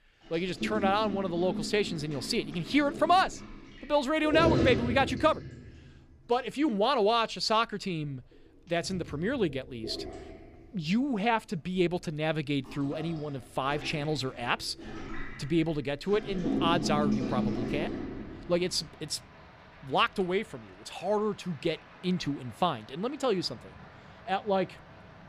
like you just turn it on one of the local stations and you'll see it you can hear it from us the bills radio network baby we got you covered but if you want to watch a soccer team that's in the premier league at least you have to be able to navigate through any one of five channels or apps to be able to get to it and odds are you probably can't. like it's it's locked away from you. it's harder to get into and find and let me tell you something at like